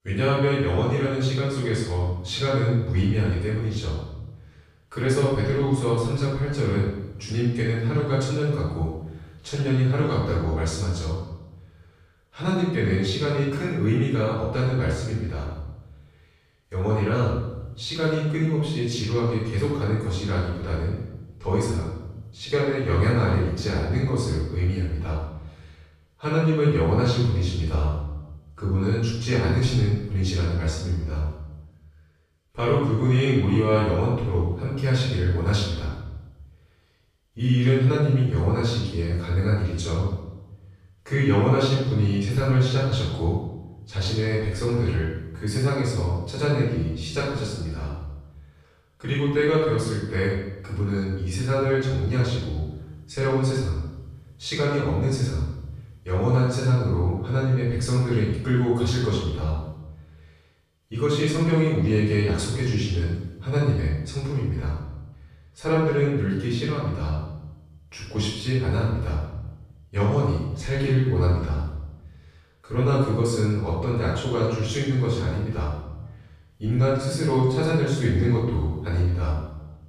왜냐하면 영원이라는 시간 속에서 시간은 무의미하기 때문이죠. 그래서 베드로우서 3장 8절은 주님께는 하루가 천년 같고 천 년이 하루 같다고 말씀하죠. 하나님께는 시간이 큰 의미가 없다는 말씀입니다. 영원이란 시간이 끊임없이 지루하게 계속 하는 것이라기보다는 더 이상 시간의 영향 아래 있지 않는 것을 의미합니다. 하나님은 영원하신 분이십니다. 그분은 죽지 않으시는 분이시라는 말씀입니다. 바로 그분이 우리와 영원토록 함께 하시기를 원하십니다. 이 일은 하나님이 영원하시기에 가능한 일이죠. 그 영원하신 분이 세상을 시작하셨고, 자신의 백성들을 그 세상에서 찾아내기 시작하셨습니다. 그리고 때가 되었을 때 그분은 이 세상을 정리하시고, 새로운 세상, 시간이 없는 세상, 영원한 세상으로 하나님의 백성들을 이끌고 가실 것입니다. 이것이 성경이 우리에게 약속해 주시는 하나님의 성품입니다. 사람들은 늙기 싫어합니다. 죽고 싶지 않아 합니다. 영원히 살기를 원합니다. 그러나 그것은 어떤 약초가 줄수 있는 것이 아닙니다. 인간 스스로 찾아낼 수 있는 것도 아닙니다.